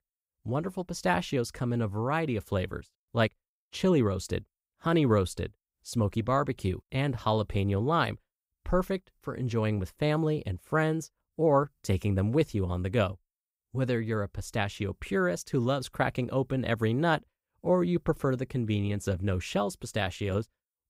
Wonderful pistachios come in a variety of flavors. Like chili roasted, honey roasted, smoky barbecue, and jalapeno lime, perfect for enjoying with family and friends or taking them with you on the go. Whether you're a pistachio purist who loves cracking open every nut or you prefer the convenience of no shells pistachios,